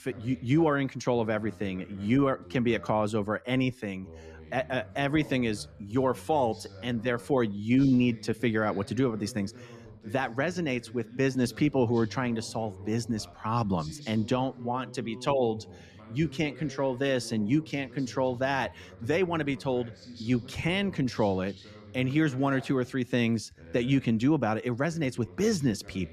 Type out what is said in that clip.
fi- you you are in control of everything. You are, can be a cause over anything. A- a- everything is your fault, and therefore you need to figure out what to do about these things. That resonates with business people who are trying to solve business problems and don't want to be told you can't control this and you can't control that. They want to be told you can control it, and here's one or two or three things that you can do about it. It resonates with business